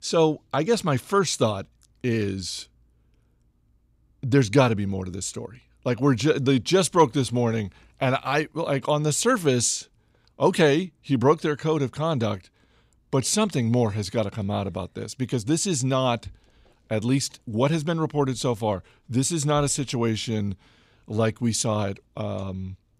so, I guess my first thought is there's got to be more to this story. Like we're ju- they just broke this morning, and I like on the surface. Okay, he broke their code of conduct, but something more has got to come out about this because this is not, at least what has been reported so far. This is not a situation like we saw it. Um,